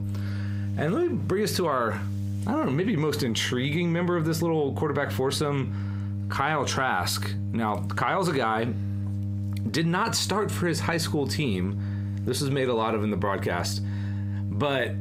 and let me bring us to our i don't know maybe most intriguing member of this little quarterback foursome kyle trask now kyle's a guy did not start for his high school team this was made a lot of in the broadcast but